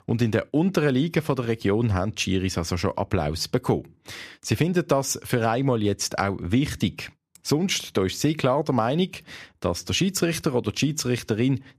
und in der unteren Liga der Region haben die Chiris also schon Applaus bekommen. Sie findet das für einmal jetzt auch wichtig. Sonst da ist durch sie klar der Meinung, dass der Schiedsrichter oder die Schiedsrichterin